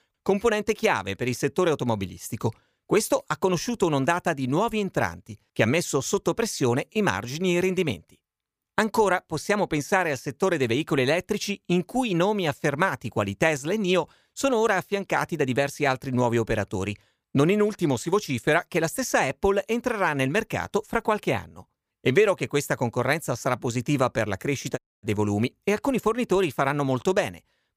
componente chiave per il settore automobilistico. Questo ha conosciuto un'ondata di nuovi entranti che ha messo sotto pressione i margini e i rendimenti. Ancora possiamo pensare al settore dei veicoli elettrici, in cui i nomi affermati quali Tesla e Nio sono ora affiancati da diversi altri nuovi operatori. Non in ultimo si vocifera che la stessa Apple entrerà nel mercato fra qualche anno. È vero che questa concorrenza sarà positiva per la crescita dei volumi e alcuni fornitori faranno molto bene,